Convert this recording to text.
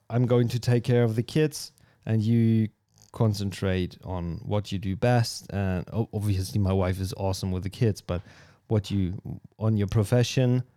uh, I'm going to take care of the kids, and you concentrate on what you do best and obviously my wife is awesome with the kids but what you on your profession